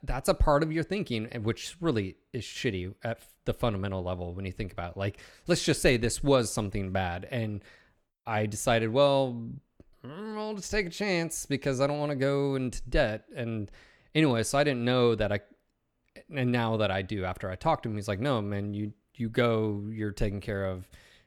that's a part of your thinking which really is shitty at the fundamental level when you think about it. like let's just say this was something bad and i decided well i'll just take a chance because i don't want to go into debt and anyway so i didn't know that i and now that i do after i talked to him he's like no man you you go you're taking care of